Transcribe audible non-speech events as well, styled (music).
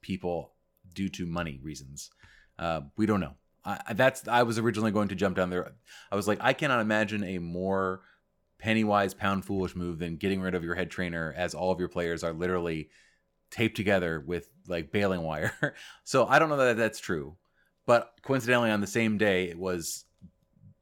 people due to money reasons uh, we don't know I, that's I was originally going to jump down there I was like I cannot imagine a more penny wise pound foolish move than getting rid of your head trainer as all of your players are literally taped together with like bailing wire (laughs) so I don't know that that's true but coincidentally on the same day it was